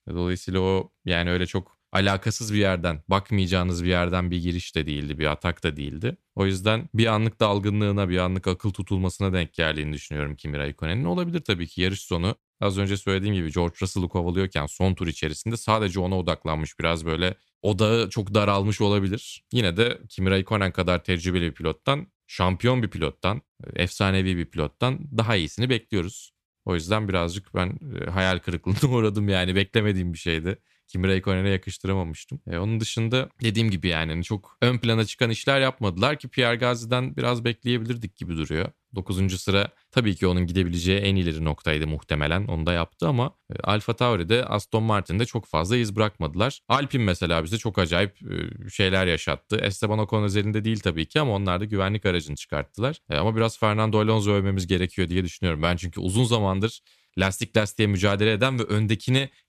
Dolayısıyla o yani öyle çok alakasız bir yerden, bakmayacağınız bir yerden bir giriş de değildi, bir atak da değildi. O yüzden bir anlık dalgınlığına, bir anlık akıl tutulmasına denk geldiğini düşünüyorum Kimi Raikkonen'in. Olabilir tabii ki yarış sonu. Az önce söylediğim gibi George Russell'ı kovalıyorken son tur içerisinde sadece ona odaklanmış biraz böyle odağı çok daralmış olabilir. Yine de Kimi Raikkonen kadar tecrübeli bir pilottan, şampiyon bir pilottan, efsanevi bir pilottan daha iyisini bekliyoruz. O yüzden birazcık ben hayal kırıklığına uğradım yani beklemediğim bir şeydi. Kimberley Conner'e yakıştıramamıştım. E onun dışında dediğim gibi yani çok ön plana çıkan işler yapmadılar ki Pierre Gazi'den biraz bekleyebilirdik gibi duruyor. 9. sıra tabii ki onun gidebileceği en ileri noktaydı muhtemelen. Onu da yaptı ama Alfa Tauri'de Aston Martin'de çok fazla iz bırakmadılar. Alpine mesela bize çok acayip şeyler yaşattı. Esteban Ocon özelinde değil tabii ki ama onlar da güvenlik aracını çıkarttılar. E ama biraz Fernando Alonso'yu övmemiz gerekiyor diye düşünüyorum. Ben çünkü uzun zamandır lastik lastiğe mücadele eden ve öndekini